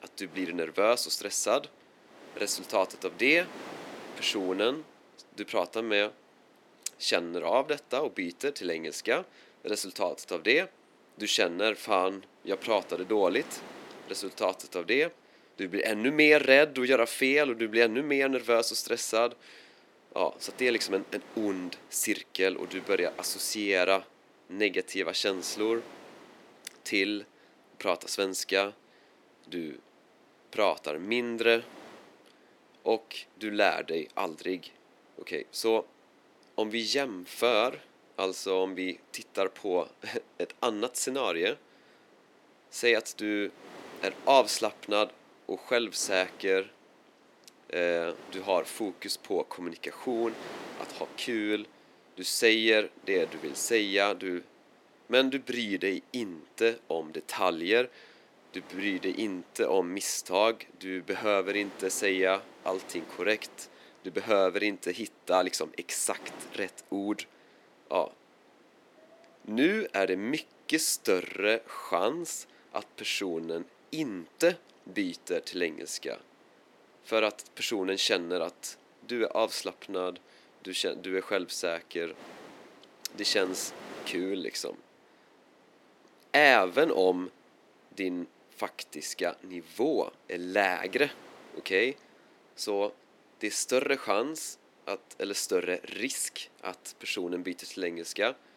att du blir nervös och stressad Resultatet av det, personen du pratar med känner av detta och byter till engelska Resultatet av det, du känner fan, jag pratade dåligt Resultatet av det, du blir ännu mer rädd att göra fel och du blir ännu mer nervös och stressad Ja, så att det är liksom en ond cirkel och du börjar associera negativa känslor till att prata svenska Du pratar mindre och du lär dig aldrig Okej, okay, så om vi jämför, alltså om vi tittar på ett annat scenario Säg att du är avslappnad och självsäker du har fokus på kommunikation, att ha kul Du säger det du vill säga, du Men du bryr dig inte om detaljer Du bryr dig inte om misstag Du behöver inte säga allting korrekt Du behöver inte hitta, liksom, exakt rätt ord ja. Nu är det mycket större chans att personen inte byter till engelska för att personen känner att du är avslappnad, du, k- du är självsäker det känns kul liksom Även om din faktiska nivå är lägre, okej? Okay, så det är större chans, att, eller större risk att personen byter till engelska